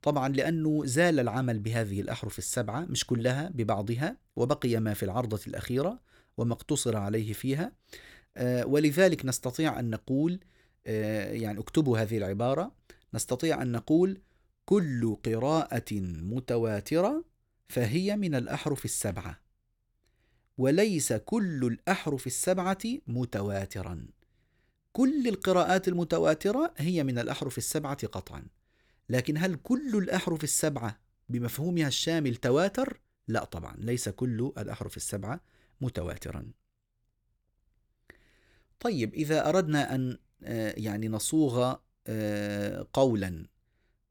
طبعا لانه زال العمل بهذه الاحرف السبعه مش كلها ببعضها وبقي ما في العرضه الاخيره وما اقتصر عليه فيها ولذلك نستطيع ان نقول يعني اكتبوا هذه العباره، نستطيع ان نقول كل قراءة متواترة فهي من الأحرف السبعة. وليس كل الأحرف السبعة متواترا. كل القراءات المتواترة هي من الأحرف السبعة قطعا. لكن هل كل الأحرف السبعة بمفهومها الشامل تواتر؟ لا طبعا، ليس كل الأحرف السبعة متواترا. طيب إذا أردنا أن يعني نصوغ قولا